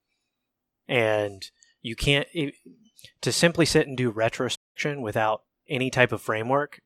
and you can't it, to simply sit and do retrospection without any type of framework